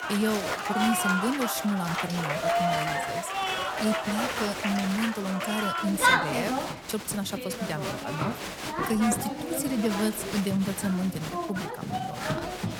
Eu pornisem gândul și nu l-am terminat, acum realizez. Ei pleacă în momentul în care înțeleg, cel puțin așa a fost cu Diana Ivanov, că instituțiile de, văț- de învățământ din Republica Moldova